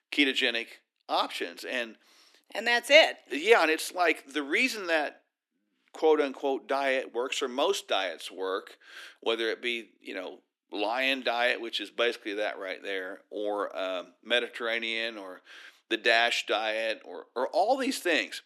ketogenic options and and that's it. Yeah, and it's like the reason that quote unquote diet works or most diets work whether it be, you know, Lion diet, which is basically that right there, or um, Mediterranean or the dash diet or or all these things.